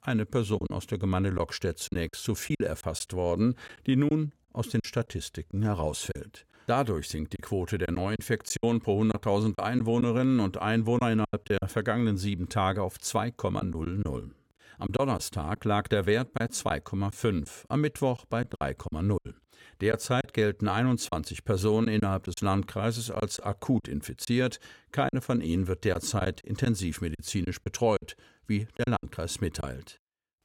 eine Person aus der Gemeinde Lockstedt zunächst zu viel erfasst worden, die nun aus den Statistiken herausfällt. Dadurch sinkt die Quote der Neuinfektion pro 100.000 Einwohnerinnen und Einwohner innerhalb der vergangenen sieben Tage auf 2,00. Am Donnerstag lag der Wert bei 2,5, am Mittwoch bei 3,0. Derzeit gelten 21 Personen innerhalb des Landkreises als akut infiziert, keine von ihnen wird derzeit intensivmedizinisch betreut, wie der Landkreis mitteilt.